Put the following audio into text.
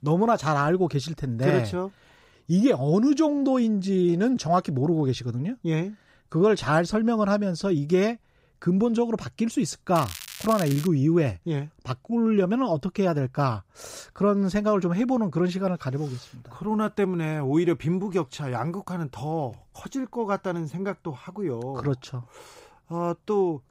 너무나 잘 알고 계실 텐데 그렇죠. 이게 어느 정도인지는 정확히 모르고 계시거든요. 예. 그걸 잘 설명을 하면서 이게 근본적으로 바뀔 수 있을까? 코로나19 이후에 예. 바꾸려면 어떻게 해야 될까 그런 생각을 좀 해보는 그런 시간을 가려보겠습니다. 코로나 때문에 오히려 빈부격차 양극화는 더 커질 것 같다는 생각도 하고요. 그렇죠. 어, 또